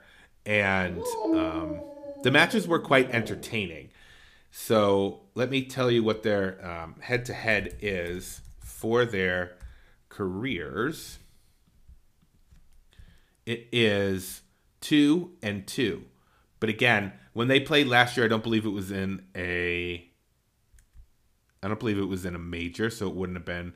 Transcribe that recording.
and um, the matches were quite entertaining. So let me tell you what their head to head is for their careers. It is two and two, but again, when they played last year, I don't believe it was in a. I don't believe it was in a major, so it wouldn't have been